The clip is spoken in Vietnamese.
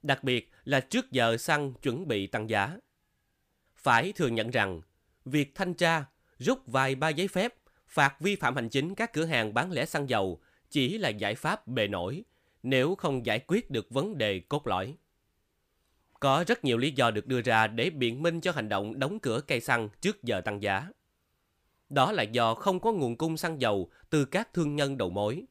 đặc biệt là trước giờ xăng chuẩn bị tăng giá phải thừa nhận rằng việc thanh tra rút vài ba giấy phép phạt vi phạm hành chính các cửa hàng bán lẻ xăng dầu chỉ là giải pháp bề nổi nếu không giải quyết được vấn đề cốt lõi có rất nhiều lý do được đưa ra để biện minh cho hành động đóng cửa cây xăng trước giờ tăng giá đó là do không có nguồn cung xăng dầu từ các thương nhân đầu mối